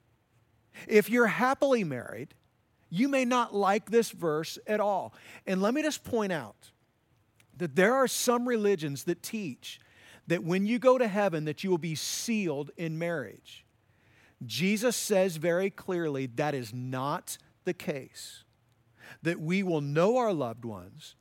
If you're happily married, you may not like this verse at all. And let me just point out that there are some religions that teach that when you go to heaven that you will be sealed in marriage. Jesus says very clearly that is not the case. That we will know our loved ones.